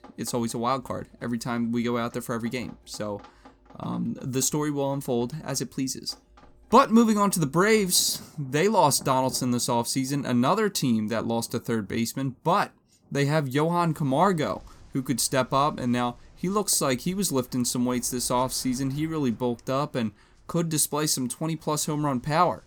it's always a wild card every time we go out there for every game so um, the story will unfold as it pleases but moving on to the braves they lost donaldson this offseason another team that lost a third baseman but they have johan camargo who could step up and now he looks like he was lifting some weights this offseason he really bulked up and could display some 20 plus home run power